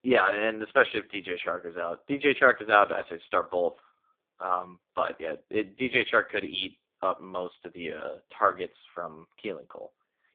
yeah, and especially if DJ Shark is out, DJ Shark is out. I say start both. Um, but yeah, it, DJ Shark could eat up most of the uh, targets from Keeling Cole.